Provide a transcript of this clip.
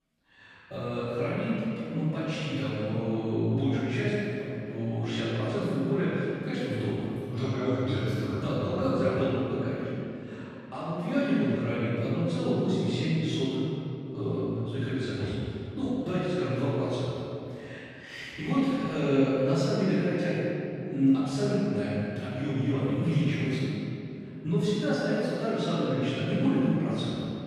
хранит ну, почти там, большую часть, 60% и более, конечно, в долларах. В долговых обязательствах. Да, долга обязательства да. в долларах, да, конечно. А вот в юанях он хранит 1,87% своих обязательств угу. ну давайте скажем 2 и вот на самом деле хотя абсолютно объем юаня увеличивается но всегда остается та же самая величина не более 2